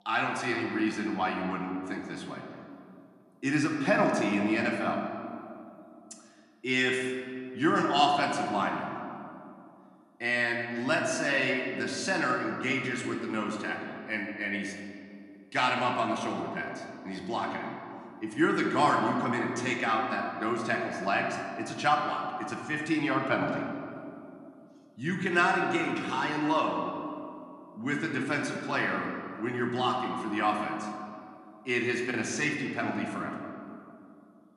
I don't see any reason why you wouldn't think this way. It is a penalty in the NFL. If you're an offensive lineman, and let's say the center engages with the nose tackle and and he's got him up on the shoulder pads and he's blocking him, if you're the guard and you come in and take out that nose tackle's legs, it's a chop block. It's a 15-yard penalty. You cannot engage high and low with a defensive player when you're blocking for the offense. It has been a safety penalty forever.